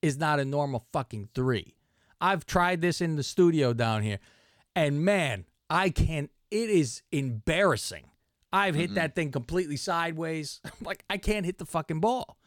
is not a normal fucking three. I've tried this in the studio down here. And man, I can it is embarrassing. I've hit mm-hmm. that thing completely sideways. like I can't hit the fucking ball.